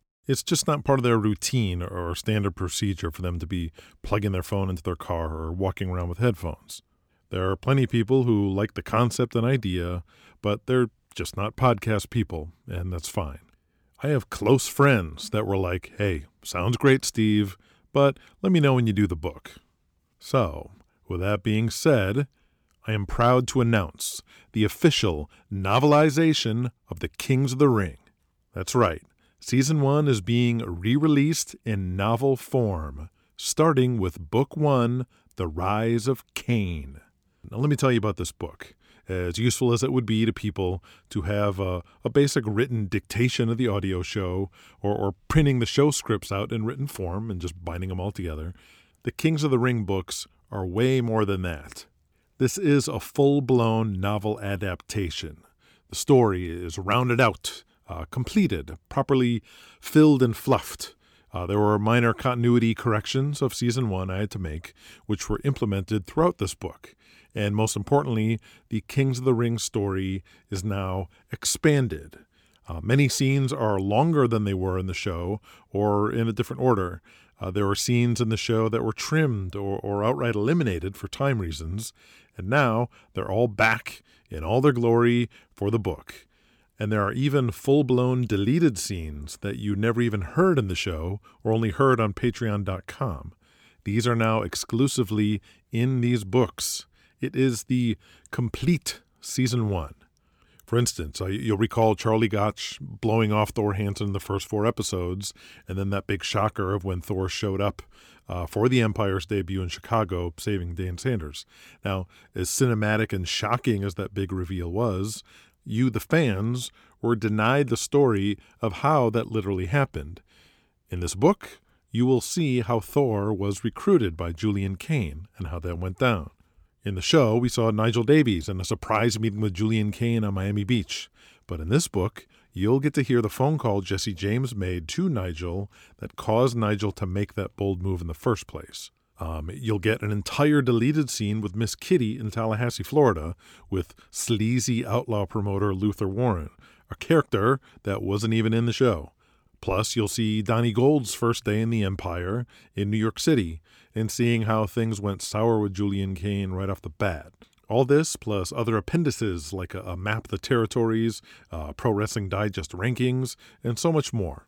It's just not part of their routine or standard procedure for them to be plugging their phone into their car or walking around with headphones. There are plenty of people who like the concept and idea, but they're just not podcast people, and that's fine. I have close friends that were like, hey, sounds great, Steve, but let me know when you do the book. So, with that being said, I am proud to announce the official novelization of The Kings of the Ring. That's right. Season one is being re released in novel form, starting with book one, The Rise of Cain. Now, let me tell you about this book. As useful as it would be to people to have a, a basic written dictation of the audio show, or, or printing the show scripts out in written form and just binding them all together, the Kings of the Ring books are way more than that. This is a full blown novel adaptation, the story is rounded out. Uh, completed, properly filled and fluffed. Uh, there were minor continuity corrections of season one I had to make, which were implemented throughout this book. And most importantly, the Kings of the Ring story is now expanded. Uh, many scenes are longer than they were in the show or in a different order. Uh, there were scenes in the show that were trimmed or, or outright eliminated for time reasons, and now they're all back in all their glory for the book and there are even full-blown deleted scenes that you never even heard in the show or only heard on patreon.com these are now exclusively in these books it is the complete season one for instance you'll recall charlie gotch blowing off thor hansen in the first four episodes and then that big shocker of when thor showed up uh, for the empire's debut in chicago saving dan sanders now as cinematic and shocking as that big reveal was you, the fans, were denied the story of how that literally happened. In this book, you will see how Thor was recruited by Julian Kane and how that went down. In the show, we saw Nigel Davies in a surprise meeting with Julian Kane on Miami Beach. But in this book, you'll get to hear the phone call Jesse James made to Nigel that caused Nigel to make that bold move in the first place. Um, you'll get an entire deleted scene with Miss Kitty in Tallahassee, Florida, with sleazy outlaw promoter Luther Warren, a character that wasn't even in the show. Plus, you'll see Donnie Gold's first day in the Empire in New York City and seeing how things went sour with Julian Kane right off the bat. All this, plus other appendices like a map of the territories, uh, pro wrestling digest rankings, and so much more